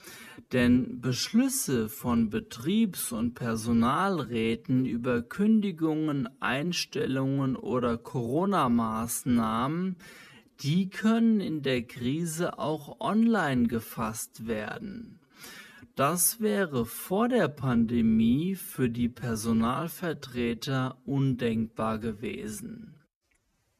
Denn Beschlüsse von Betriebs- und Personalräten über Kündigungen, Einstellungen oder Corona-Maßnahmen, die können in der Krise auch online gefasst werden. Das wäre vor der Pandemie für die Personalvertreter undenkbar gewesen.